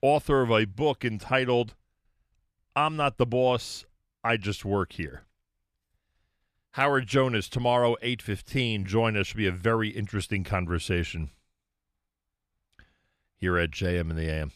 author of a book entitled, I'm Not the Boss, I Just Work Here. Howard Jonas, tomorrow, 8.15, join us. It should be a very interesting conversation. Here at JM in the AM.